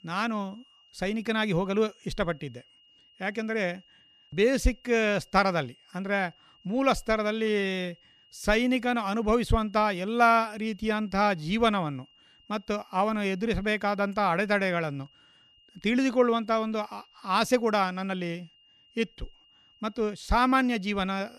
ನಾನು ಸೈನಿಕನಾಗಿ ಹೋಗಲು ಇಷ್ಟಪಟ್ಟಿದ್ದೆ ಯಾಕೆಂದರೆ ಬೇಸಿಕ್ ಸ್ತರದಲ್ಲಿ ಅಂದರೆ ಮೂಲ ಸ್ತರದಲ್ಲಿ ಸೈನಿಕನು ಅನುಭವಿಸುವಂಥ ಎಲ್ಲ ರೀತಿಯಂತಹ ಜೀವನವನ್ನು ಮತ್ತು ಅವನು ಎದುರಿಸಬೇಕಾದಂಥ ಅಡೆತಡೆಗಳನ್ನು ತಿಳಿದುಕೊಳ್ಳುವಂಥ ಒಂದು ಆಸೆ ಕೂಡ ನನ್ನಲ್ಲಿ ಇತ್ತು ಮತ್ತು ಸಾಮಾನ್ಯ ಜೀವನ